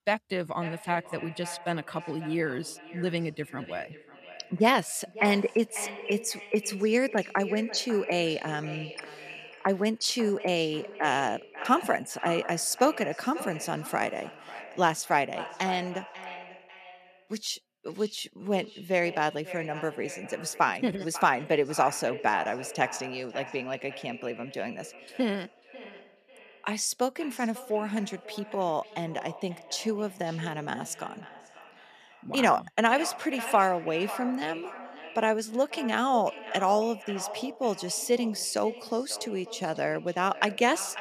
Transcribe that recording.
on the fact that we just spent a couple of years living a different way. Yes. And it's it's it's weird. Like I went to a um I went to a uh conference. I I spoke at a conference on Friday, last Friday, and which which went very badly for a number of reasons it was fine it was fine but it was also bad i was texting you like being like i can't believe i'm doing this i spoke in front of 400 people and i think two of them had a mask on wow. you know and i was pretty far away from them but i was looking out at all of these people just sitting so close to each other without i guess